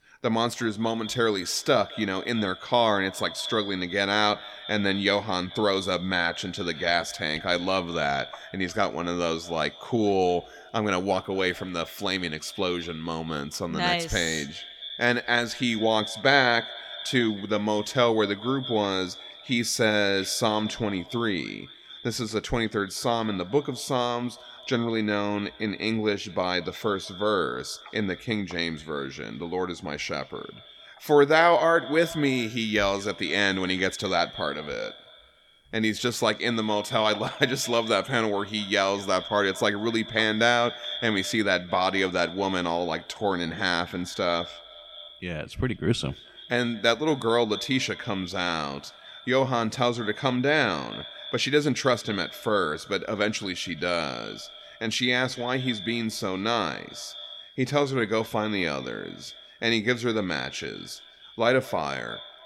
The monster is momentarily stuck, you know, in their car, and it's like struggling to get out, and then Johan throws a match into the gas tank. I love that. And he's got one of those, like, cool, I'm gonna walk away from the flaming explosion moments on the nice. next page. And as he walks back, to the motel where the group was, he says Psalm 23. This is the 23rd Psalm in the Book of Psalms, generally known in English by the first verse in the King James Version. The Lord is my shepherd. For thou art with me, he yells at the end when he gets to that part of it. And he's just like in the motel. I, l- I just love that panel where he yells that part. It's like really panned out, and we see that body of that woman all like torn in half and stuff. Yeah, it's pretty gruesome. And that little girl, Letitia, comes out. Johan tells her to come down, but she doesn't trust him at first, but eventually she does. And she asks why he's being so nice. He tells her to go find the others, and he gives her the matches. Light a fire.